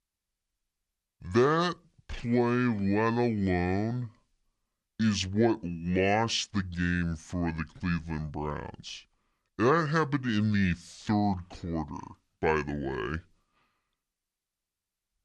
That play, let alone, is what lost the game for the Cleveland Browns. That happened in the third quarter, by the way.